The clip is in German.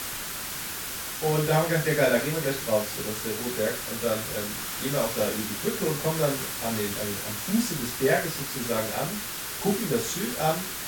Und da haben wir gedacht, ja geil, da gehen wir gleich drauf, so, das ist der Ruhrberg. Und dann ähm, gehen wir auch da über die Brücke und kommen dann an den, an den, am Fuße des Berges sozusagen an, gucken das Schild an